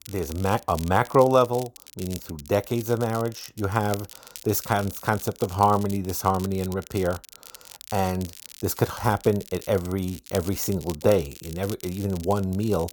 there's a macro level meaning through decades of marriage you have this con- concept of harmony disharmony and repair and this could happen at every every single day in every even one meal